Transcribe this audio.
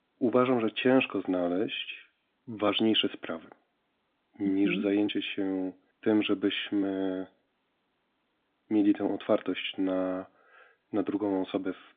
Uważam, że ciężko znaleźć ważniejsze sprawy niż hmm? zajęcie się tym, żebyśmy mieli tę otwartość na, na drugą osobę w